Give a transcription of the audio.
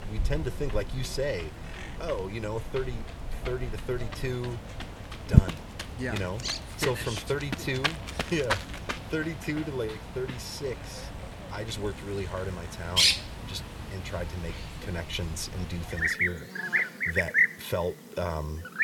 we tend to think like you say oh you know 30 30 to 32 done yeah you know Finished. so from 32 yeah 32 to like 36 i just worked really hard in my town just and tried to make connections and do things here that felt um,